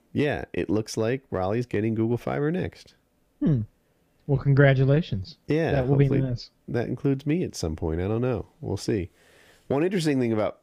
yeah, it looks like Raleigh's getting Google Fiber next. Hmm. Well congratulations yeah that will be nice. In that includes me at some point I don't know we'll see one interesting thing about